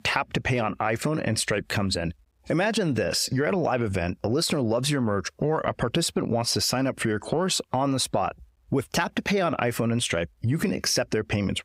Tap to Pay on iPhone and Stripe comes in. Imagine this: you're at a live event, a listener loves your merch, or a participant wants to sign up for your course on the spot. With Tap to Pay on iPhone and Stripe, you can accept their payments